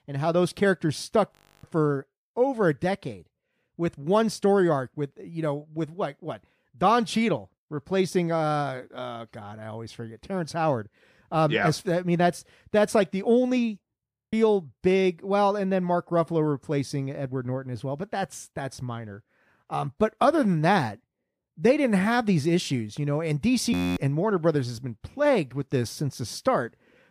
and how those characters stuck for over a decade with one story arc with you know with what what Don Cheadle replacing uh oh uh, god, I always forget Terrence Howard. Um, yes. Yeah. I mean, that's that's like the only real big. Well, and then Mark Ruffalo replacing Edward Norton as well. But that's that's minor. Um, but other than that, they didn't have these issues, you know. And DC's and Warner Brothers has been plagued with this since the start.